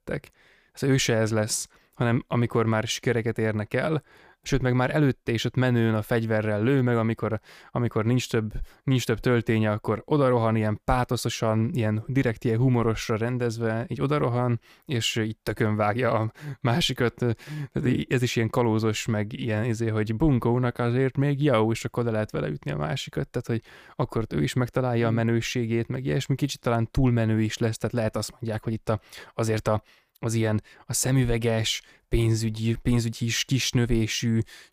Ez ő se ez lesz hanem amikor már sikereket érnek el, sőt, meg már előtte is ott menőn a fegyverrel lő, meg amikor, amikor nincs, több, nincs több tölténye, akkor odarohan ilyen pátoszosan, ilyen direkt ilyen humorosra rendezve, így odarohan, és itt a vágja a másikat. Ez is ilyen kalózos, meg ilyen izé, hogy bunkónak azért még jó, és akkor oda lehet vele ütni a másikat, tehát hogy akkor ő is megtalálja a menőségét, meg ilyesmi kicsit talán túlmenő is lesz, tehát lehet azt mondják, hogy itt a, azért a, az ilyen a szemüveges, pénzügyi, is kis